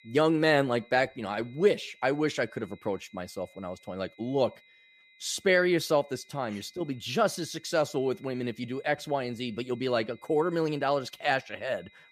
young men like back you know i wish i wish i could have approached myself when i was 20 like look spare yourself this time you'll still be just as successful with women if you do x y and z but you'll be like a quarter million dollars cash ahead